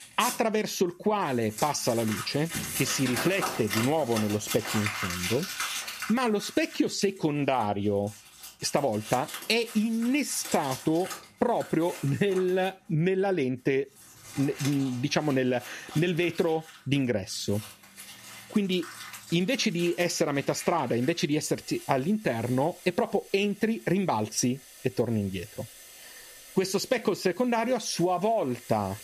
attraverso il quale passa la luce, che si riflette di nuovo nello specchio in fondo, ma lo specchio secondario stavolta è innestato proprio nella lente, diciamo nel nel vetro d'ingresso. Quindi, invece di essere a metà strada, invece di esserti all'interno, è proprio entri, rimbalzi e torni indietro. Questo specchio secondario a sua volta